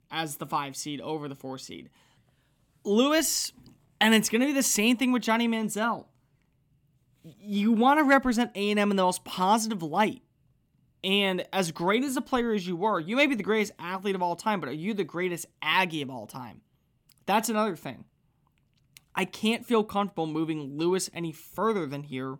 as the five seed over the four seed. Lewis, and it's going to be the same thing with Johnny Manziel. You want to represent AM in the most positive light and as great as a player as you were you may be the greatest athlete of all time but are you the greatest aggie of all time that's another thing i can't feel comfortable moving lewis any further than here